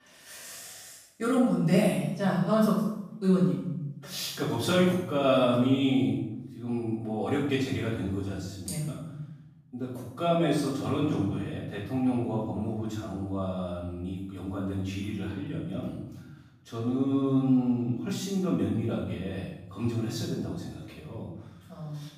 요런 건데. 자, 박은석 의원님. 그법사위 그러니까 국감이 지금 뭐 어렵게 재개가된 거지 않습니까? 네. 근데 국감에서 저런 정도의 대통령과 법무부 장관이 연관된 질의를 하려면 저는 훨씬 더 면밀하게 검증을 했어야 된다고 생각해요. 그